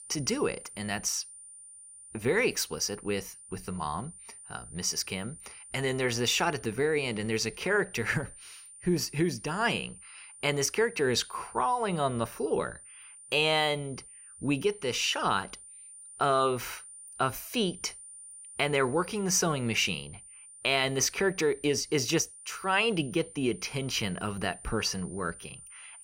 to do it and that's very explicit with with the mom, uh, Mrs. Kim. and then there's this shot at the very end and there's a character who's who's dying and this character is crawling on the floor and we get this shot, of, of feet and they're working the sewing machine and this character is is just trying to get the attention of that person working